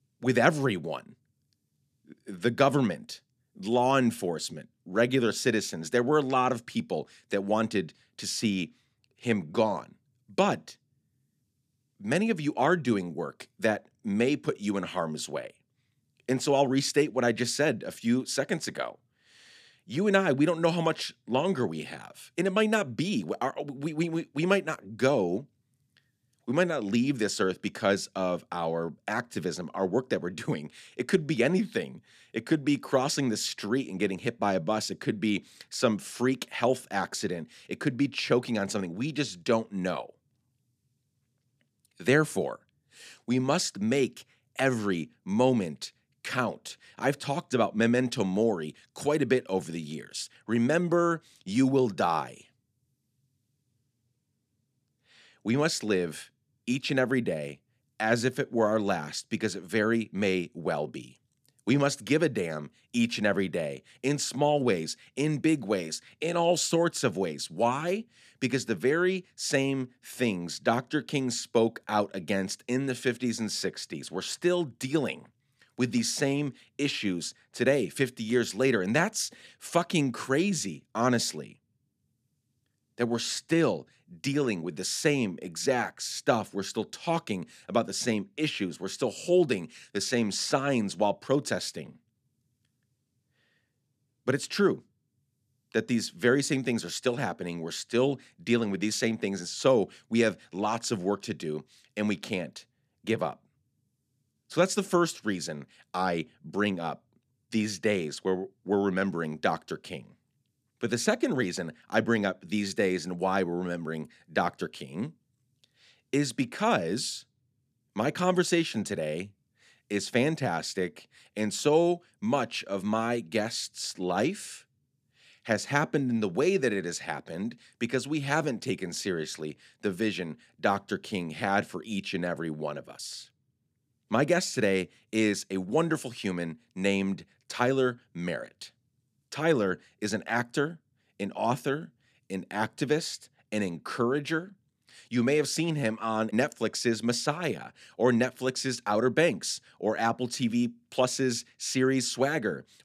with everyone the government, law enforcement, regular citizens. There were a lot of people that wanted to see him gone. But many of you are doing work that may put you in harm's way. And so I'll restate what I just said a few seconds ago. You and I, we don't know how much longer we have. And it might not be. Our, we, we, we, we might not go, we might not leave this earth because of our activism, our work that we're doing. It could be anything. It could be crossing the street and getting hit by a bus. It could be some freak health accident. It could be choking on something. We just don't know. Therefore, we must make every moment count i've talked about memento mori quite a bit over the years remember you will die we must live each and every day as if it were our last because it very may well be we must give a damn each and every day in small ways in big ways in all sorts of ways why because the very same things dr king spoke out against in the 50s and 60s we're still dealing with these same issues today, 50 years later. And that's fucking crazy, honestly, that we're still dealing with the same exact stuff. We're still talking about the same issues. We're still holding the same signs while protesting. But it's true that these very same things are still happening. We're still dealing with these same things. And so we have lots of work to do and we can't give up. So that's the first reason I bring up these days where we're remembering Dr. King. But the second reason I bring up these days and why we're remembering Dr. King is because my conversation today is fantastic, and so much of my guest's life has happened in the way that it has happened because we haven't taken seriously the vision Dr. King had for each and every one of us. My guest today is a wonderful human named Tyler Merritt. Tyler is an actor, an author, an activist, an encourager. You may have seen him on Netflix's Messiah, or Netflix's Outer Banks, or Apple TV Plus's series Swagger,